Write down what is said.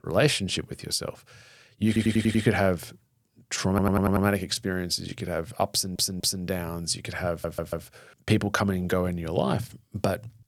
relationship with yourself. You could have traumatic experiences, you could have ups and downs, you could have people coming and go in your life, but.